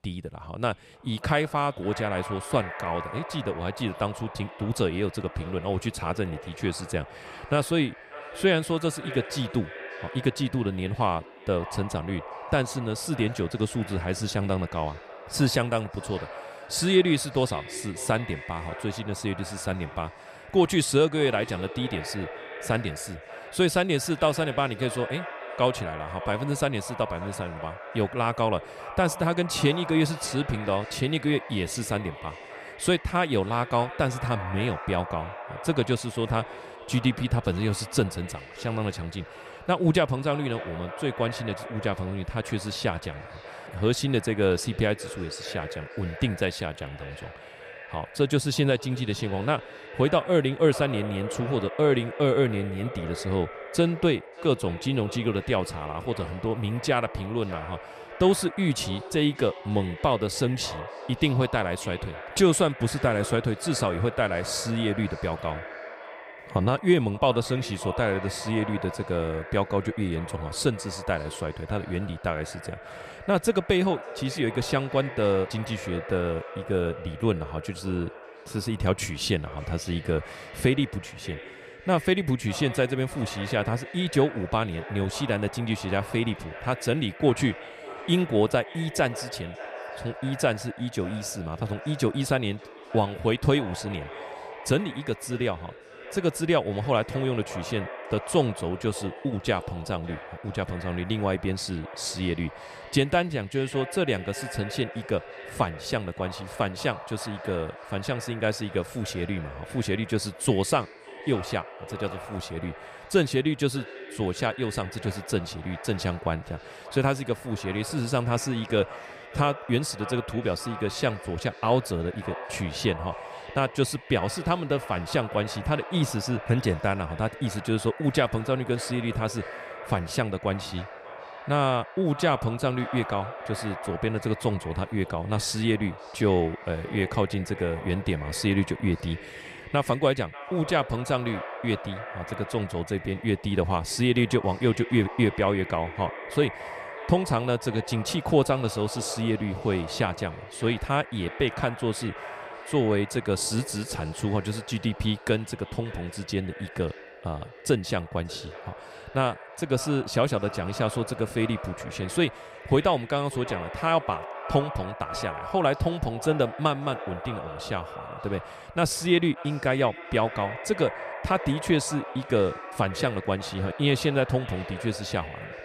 低的了哈。那以开发国家来说算高的诶、欸，记得我还记得当初听读者也有这个评论，那我去查证你的确是这样。那所以虽然说这是一个季度。好，一个季度的年化的成长率，但是呢，四点九这个数字还是相当的高啊，是相当的不错的。失业率是多少？是三点八。最新的失业率是三点八。过去十二个月来讲的低点是三点四，所以三点四到三点八，你可以说，哎，高起来了哈，百分之三点四到百分之三点八，有拉高了。但是它跟前一个月是持平的哦，前一个月也是三点八。所以它有拉高，但是它没有飙高啊，这个就是说它 GDP 它本身又是正增长了，相当的强劲。那物价膨胀率呢？我们最关心的就是物价膨胀率，它却是下降的哈。核心的这个 CPI 指数也是下降，稳定在下降当中。好，这就是现在经济的现况。那回到二零二三年年初或者二零二二年年底的时候，针对各种金融机构的调查啦，或者很多名家的评论啦，哈，都是预期这一个猛暴的升息。一定会带来衰退，就算不是带来衰退，至少也会带来失业率的飙高。好，那越猛爆的升息所带来的失业率的这个飙高就越严重啊，甚至是带来衰退。它的原理大概是这样。那这个背后其实有一个相关的经济学的一个理论了哈，就是这是一条曲线了哈，它是一个菲利普曲线。那菲利普曲线在这边复习一下，它是一九五八年纽西兰的经济学家菲利普，他整理过去英国在一战之前。从一战是一九一四嘛，他从一九一三年往回推五十年，整理一个资料哈。这个资料我们后来通用的曲线的纵轴就是物价膨胀率，哈，物价膨胀率，另外一边是失业率。简单讲就是说，这两个是呈现一个反向的关系，反向就是一个反向是应该是一个负斜率嘛，哈，负斜率就是左上右下，这叫做负斜率。正斜率就是左下右上，这就是正斜率，正相关这样。所以它是一个负斜率，事实上它是一个。它原始的这个图表是一个向左下凹折的一个曲线，哈，那就是表示它们的反向关系。它的意思是很简单的哈，它意思就是说物价膨胀率跟失业率它是反向的关系。那物价膨胀率越高，就是左边的这个纵轴它越高，那失业率就呃越靠近这个原点嘛，失业率就越低。那反过来讲，物价膨胀率越低，哈，这个纵轴这边越低的话，失业率就往右就越越飙越高，哈，所以。通常呢，这个景气扩张的时候是失业率会下降嘛，所以它也被看作是作为这个实质产出或就是 GDP 跟这个通膨之间的一个呃正向关系好，那这个是小小的讲一下说这个菲利普曲线。所以回到我们刚刚所讲的，它要把通膨打下来，后来通膨真的慢慢稳定的往下滑了，对不对？那失业率应该要飙高，这个。它的确是一个反向的关系哈，因为现在通膨的确是下滑了嘛